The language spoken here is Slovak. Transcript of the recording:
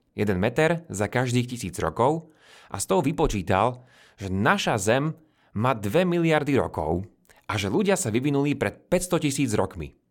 1 meter za každých tisíc rokov a z toho vypočítal, že naša Zem má 2 miliardy rokov a že ľudia sa vyvinuli pred 500 tisíc rokmi.